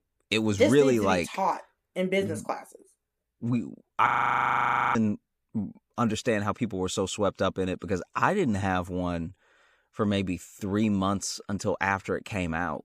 it was it's really like to be taught in business mm-hmm. classes. We even understand how people were so swept up in it because I didn't have one for maybe three months until after it came out.